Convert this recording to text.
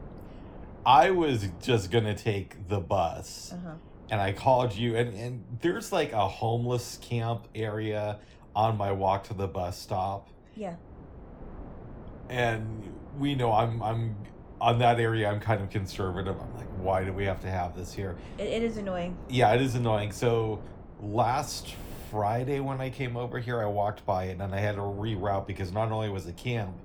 I was just gonna take the bus, uh-huh. and I called you, and and there's like a homeless camp area on my walk to the bus stop. Yeah, and we know I'm I'm on that area. I'm kind of conservative. I'm like, why do we have to have this here? It, it is annoying. Yeah, it is annoying. So last. Friday, when I came over here, I walked by it and then I had to reroute because not only was the camp,